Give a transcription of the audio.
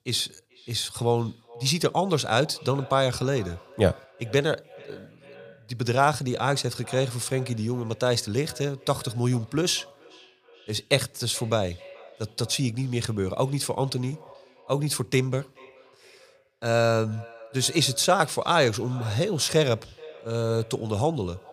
is, is gewoon, die ziet er anders uit dan een paar jaar geleden. Ja. Ik ben er... Die bedragen die Ajax heeft gekregen voor Frenkie de Jong en Matthijs de Ligt... Hè, 80 miljoen plus... Is echt is voorbij. Dat, dat zie ik niet meer gebeuren. Ook niet voor Anthony. Ook niet voor Timber. Um, dus is het zaak voor Ajax om heel scherp uh, te onderhandelen.